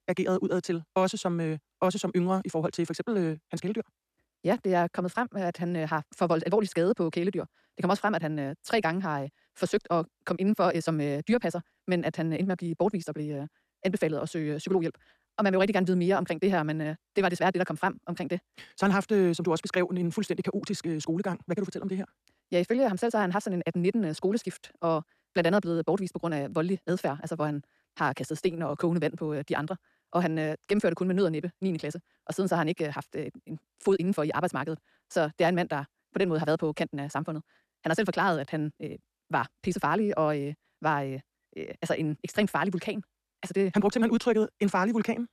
ageret udad til også som øh, også som yngre i forhold til for eksempel øh, hans kæledyr. Ja, det er kommet frem, at han øh, har forvoldt alvorlig skade på kæledyr. Det kommer også frem, at han øh, tre gange har øh, forsøgt at kom indenfor øh, som øh, dyrepasser, men at han øh, endte med at blive bortvist og blev øh, anbefalet at søge øh, psykologhjælp. Og man vil jo rigtig gerne vide mere omkring det her, men øh, det var desværre det, der kom frem omkring det. Så har han haft, øh, som du også beskrev, en fuldstændig kaotisk øh, skolegang. Hvad kan du fortælle om det her? Ja, ifølge ham selv, så har han haft sådan en 18-19 skoleskift, og... Blandt andet er blevet bortvist på grund af voldelig adfærd, altså hvor han har kastet sten og kogende vand på de andre, og han øh, gennemførte kun med nød og næppe 9. klasse, og siden så har han ikke øh, haft øh, en fod indenfor i arbejdsmarkedet. Så det er en mand, der på den måde har været på kanten af samfundet. Han har selv forklaret, at han øh, var pissefarlig og øh, var. Øh, Øh, altså en ekstremt farlig vulkan. Altså det, han brugte simpelthen udtrykket en farlig vulkan.